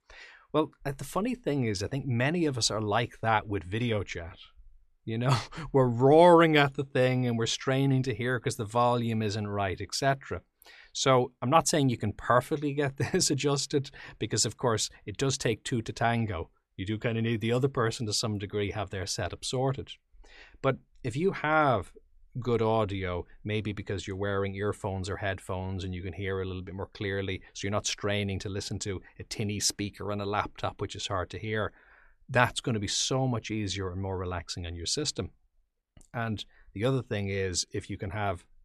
Well, the funny thing is, I think many of us are like that with video chat. You know, we're roaring at the thing and we're straining to hear because the volume isn't right, etc. So I'm not saying you can perfectly get this adjusted because, of course, it does take two to tango. You do kind of need the other person to some degree have their setup sorted, but. If you have good audio, maybe because you're wearing earphones or headphones and you can hear a little bit more clearly, so you're not straining to listen to a tinny speaker on a laptop, which is hard to hear, that's going to be so much easier and more relaxing on your system. And the other thing is if you can have